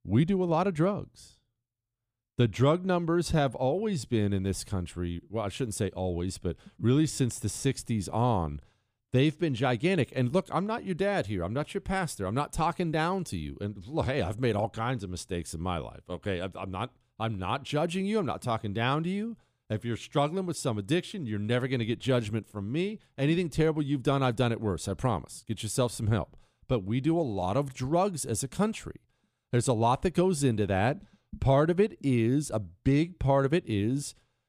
we do a lot of drugs. The drug numbers have always been in this country, well, I shouldn't say always, but really since the 60s on, they've been gigantic. and look, I'm not your dad here. I'm not your pastor. I'm not talking down to you. and hey, I've made all kinds of mistakes in my life. okay, I'm not I'm not judging you. I'm not talking down to you. If you're struggling with some addiction, you're never gonna get judgment from me. Anything terrible you've done, I've done it worse, I promise. Get yourself some help. But we do a lot of drugs as a country. There's a lot that goes into that part of it is, a big part of it is,